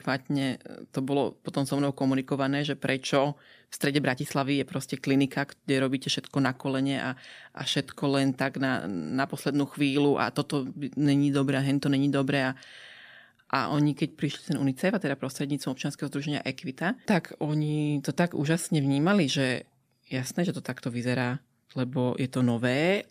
to bolo potom so mnou komunikované, že prečo v strede Bratislavy je proste klinika, kde robíte všetko na kolene a, a všetko len tak na, na poslednú chvíľu a toto není dobré a hen to není dobré a, a oni keď prišli ten UNICEF a teda prostrednícom občanského združenia Equita, tak oni to tak úžasne vnímali, že Jasné, že to takto vyzerá, lebo je to nové,